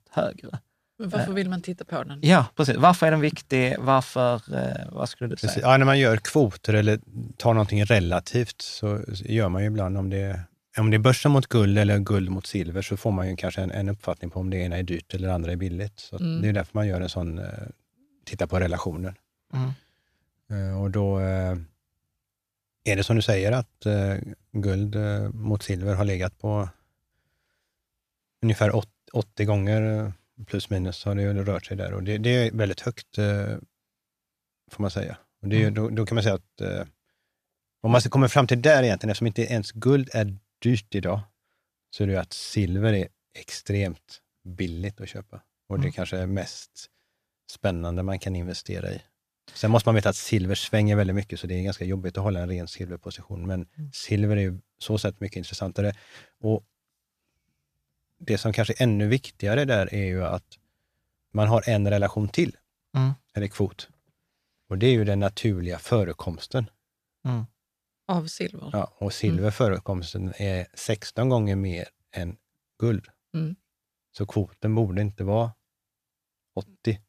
högre. Men Varför uh. vill man titta på den? Ja, precis. Varför är den viktig? Varför, uh, vad skulle du säga? Ja, när man gör kvoter eller tar någonting relativt så gör man ju ibland om det är, om det är börsen mot guld eller guld mot silver så får man ju kanske en, en uppfattning på om det ena är dyrt eller andra är billigt. Så mm. att Det är därför man gör en sån, uh, titta på relationen. Mm. Uh, och då... Uh, är det som du säger att eh, guld eh, mot silver har legat på ungefär 80 gånger plus minus, har det ju rört sig där. Och det, det är väldigt högt, eh, får man säga. Och det är, mm. då, då kan man säga att eh, om man kommer fram till där egentligen, eftersom inte ens guld är dyrt idag, så är det ju att silver är extremt billigt att köpa. Och det kanske är mm. mest spännande man kan investera i. Sen måste man veta att silver svänger väldigt mycket, så det är ganska jobbigt att hålla en ren silverposition, men silver är ju så sätt mycket intressantare. Och Det som kanske är ännu viktigare där är ju att man har en relation till, mm. eller kvot. Och det är ju den naturliga förekomsten. Mm. Av silver. Ja, och silverförekomsten mm. är 16 gånger mer än guld. Mm. Så kvoten borde inte vara 80